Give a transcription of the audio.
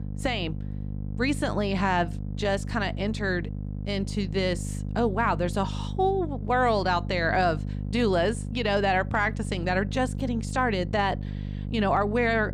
same recently have just kind of entered into this oh wow there's a whole world out there of doula's you know that are practicing that are just getting started that you know, are where